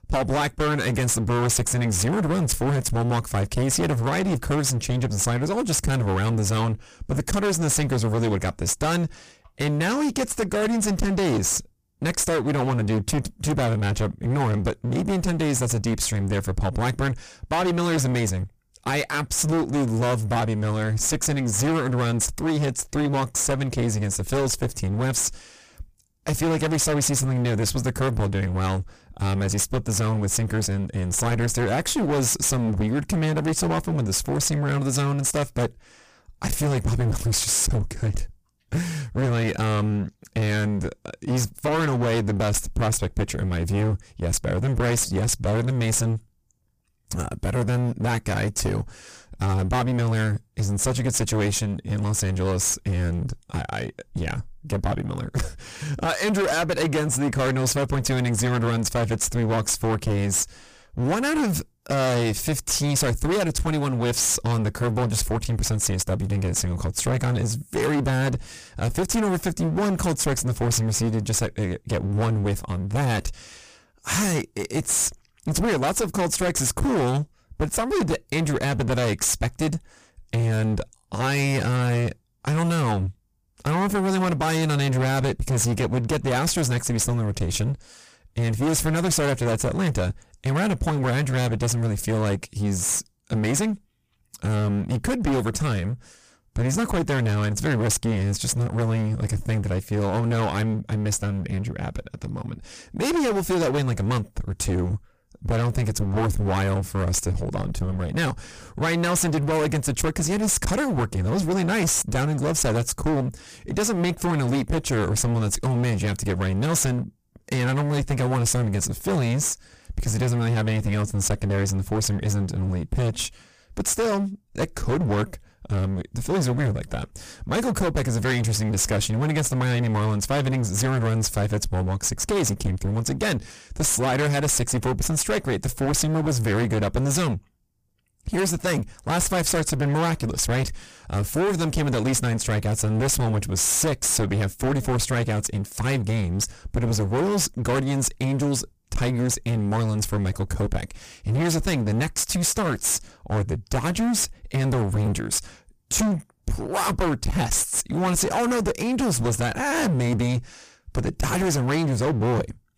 Paul Blackburn against the Brewers, six innings, zero to runs, four hits, one walk, five Ks. He had a variety of curves and change-ups and sliders, all just kind of around the zone. But the cutters and the sinkers were really what got this done. And now he gets the Guardians in 10 days. Next start, we don't want to do too, too bad of a matchup. Ignore him, but maybe in 10 days, that's a deep stream there for Paul Blackburn. Bobby Miller is amazing. I absolutely love Bobby Miller. Six innings, zero and runs, three hits, three walks, seven Ks against the fills, 15 whiffs. I feel like every start we see something new. This was the curveball doing well um, as he split the zone with sinkers and, and sliders. There actually was some weird command every so often with this four seam around the zone and stuff, but I feel like Bobby Miller's just so good. Really, um, and he's far and away the best prospect pitcher in my view. Yes, better than Bryce. Yes, better than Mason. Uh, better than that guy too. Uh, Bobby Miller is in such a good situation in Los Angeles, and I, I yeah, get Bobby Miller. uh, Andrew Abbott against the Cardinals, five point two innings, zero to runs, five hits, three walks, four Ks, one out of. Uh, 15 sorry 3 out of 21 whiffs on the curveball just 14% CSW didn't get a single called strike on is it. very bad. Uh 15 over 51 called strikes in the forcing received just get one whiff on that. Hi, it's it's weird lots of called strikes is cool but it's not really the Andrew Abbott that I expected and I I uh, I don't know. I don't know if I really want to buy in on Andrew Abbott because he get would get the Astros next if he's still in the rotation and if he is for another start after that it's Atlanta. And we're at a point where Andrew Abbott doesn't really feel like he's amazing. Um, he could be over time, but he's not quite there now. And it's very risky. And it's just not really like a thing that I feel, oh no, I'm, I am I'm missed out on Andrew Abbott at the moment. Maybe I will feel that way in like a month or two, but I don't think it's worthwhile for us to hold on to him right now. Ryan Nelson did well against Detroit because he had his cutter working. That was really nice down in glove side. That's cool. It doesn't make for an elite pitcher or someone that's, oh man, you have to get Ryan Nelson. And I don't really think I want to start him against the Phillies because he doesn't really have anything else in the secondaries, and the four-seamer isn't an elite pitch. But still, that could work. Um, the Phillies are weird like that. Michael Kopech is a very interesting discussion. He went against the Miami Marlins, five innings, zero runs, five hits, one walk, six Ks. He came through once again. The slider had a 64% strike rate. The four-seamer was very good up in the zone. Here's the thing. Last five starts have been miraculous, right? Uh, four of them came with at least nine strikeouts, and this one, which was six, so we have 44 strikeouts in five games. But it was a Royals, Guardians, Angels... Tigers and Marlins for Michael Kopeck. And here's the thing: the next two starts are the Dodgers and the Rangers. Two proper tests. You want to say, oh no, the Angels was that. Ah, maybe. But the Dodgers and Rangers, oh boy,